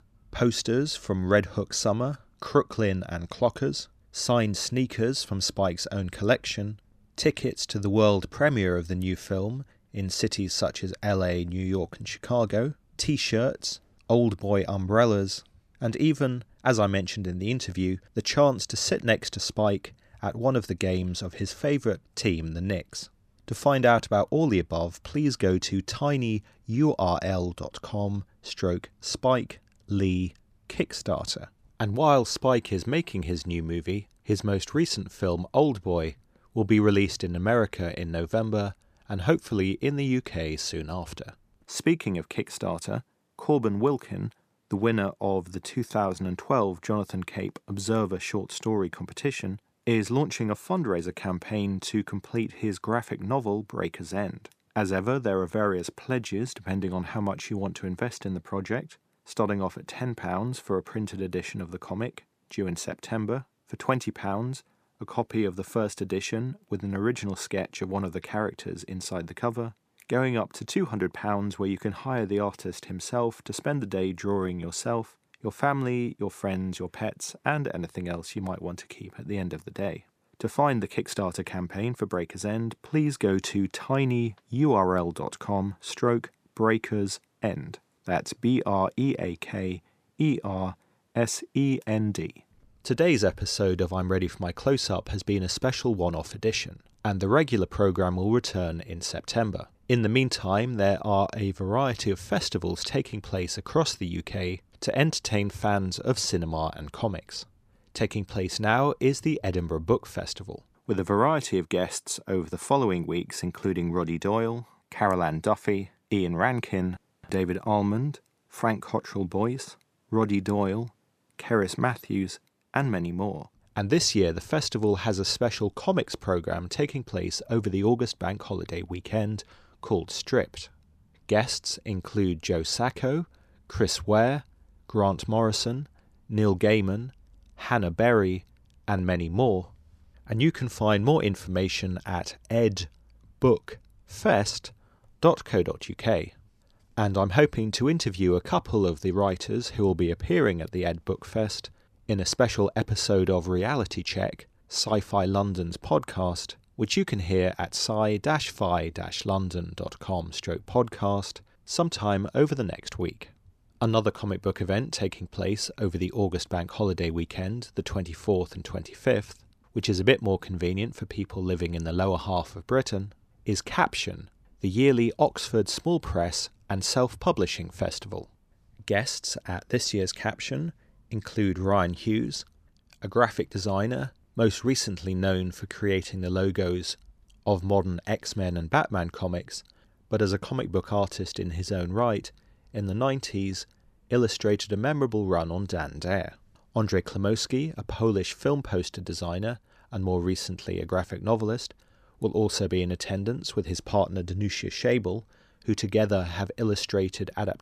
posters from Red Hook Summer, Crooklyn and Clockers, signed sneakers from Spike's own collection, tickets to the world premiere of the new film in cities such as LA, New York and Chicago, T-shirts, Old Boy Umbrellas, and even, as I mentioned in the interview, the chance to sit next to Spike at one of the games of his favourite team, the Knicks. To find out about all the above, please go to tinyurl.com stroke Lee Kickstarter. And while Spike is making his new movie, his most recent film, Old Boy, will be released in America in November, and hopefully in the UK soon after. Speaking of Kickstarter, Corbin Wilkin, the winner of the 2012 Jonathan Cape Observer Short Story Competition, is launching a fundraiser campaign to complete his graphic novel, Breaker's End. As ever, there are various pledges depending on how much you want to invest in the project. Starting off at ten pounds for a printed edition of the comic, due in September, for twenty pounds a copy of the first edition with an original sketch of one of the characters inside the cover, going up to two hundred pounds where you can hire the artist himself to spend the day drawing yourself, your family, your friends, your pets, and anything else you might want to keep at the end of the day. To find the Kickstarter campaign for Breakers End, please go to tinyurlcom end. That's B R E A K E R S E N D. Today's episode of I'm Ready for My Close Up has been a special one off edition, and the regular programme will return in September. In the meantime, there are a variety of festivals taking place across the UK to entertain fans of cinema and comics. Taking place now is the Edinburgh Book Festival, with a variety of guests over the following weeks, including Roddy Doyle, Carol Ann Duffy, Ian Rankin. David Almond, Frank Hottrell Boyce, Roddy Doyle, Keris Matthews, and many more. And this year the festival has a special comics programme taking place over the August Bank holiday weekend called Stripped. Guests include Joe Sacco, Chris Ware, Grant Morrison, Neil Gaiman, Hannah Berry, and many more. And you can find more information at edbookfest.co.uk and i'm hoping to interview a couple of the writers who'll be appearing at the Ed Book fest in a special episode of reality check sci-fi london's podcast which you can hear at sci-fi-london.com/podcast sometime over the next week another comic book event taking place over the august bank holiday weekend the 24th and 25th which is a bit more convenient for people living in the lower half of britain is caption the yearly oxford small press and self publishing festival. Guests at this year's caption include Ryan Hughes, a graphic designer, most recently known for creating the logos of modern X Men and Batman comics, but as a comic book artist in his own right, in the nineties, illustrated a memorable run on Dan Dare. Andrzej Klimowski, a Polish film poster designer, and more recently a graphic novelist, will also be in attendance with his partner Danusia Schabel, who together have illustrated